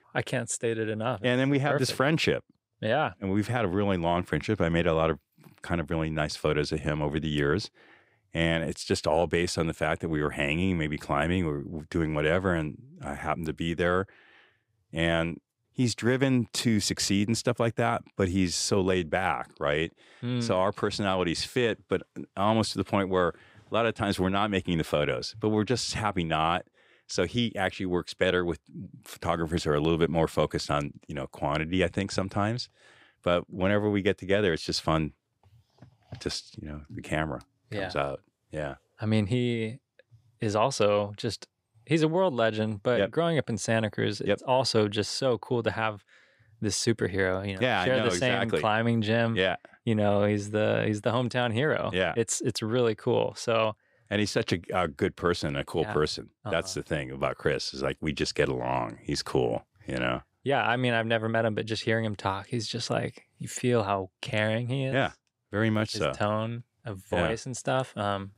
I can't state it enough and, and then we had this friendship yeah and we've had a really long friendship I made a lot of kind of really nice photos of him over the years and it's just all based on the fact that we were hanging maybe climbing or doing whatever and i happened to be there and he's driven to succeed and stuff like that but he's so laid back right mm. so our personalities fit but almost to the point where a lot of times we're not making the photos but we're just happy not so he actually works better with photographers who are a little bit more focused on you know quantity i think sometimes but whenever we get together it's just fun just you know, the camera comes yeah. out. Yeah, I mean, he is also just—he's a world legend. But yep. growing up in Santa Cruz, yep. it's also just so cool to have this superhero. You know, yeah, share I know, the same exactly. climbing gym. Yeah, you know, he's the—he's the hometown hero. Yeah, it's—it's it's really cool. So, and he's such a, a good person, a cool yeah. person. Uh-oh. That's the thing about Chris—is like we just get along. He's cool. You know. Yeah, I mean, I've never met him, but just hearing him talk, he's just like—you feel how caring he is. Yeah. Very much his so. His tone of voice yeah. and stuff. Um,